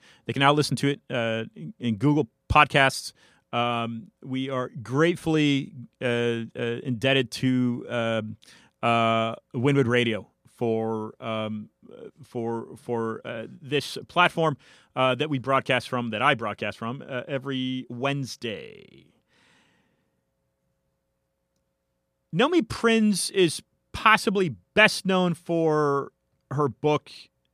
they can now listen to it uh, in Google podcasts um, we are gratefully uh, uh, indebted to uh, uh winwood radio for um, for for uh, this platform uh, that we broadcast from that I broadcast from uh, every Wednesday nomi Prince is Possibly best known for her book,